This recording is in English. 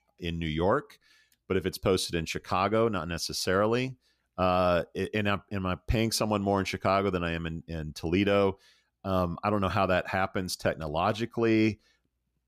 in new york but if it's posted in chicago not necessarily uh and I'm, am i paying someone more in chicago than i am in, in toledo um i don't know how that happens technologically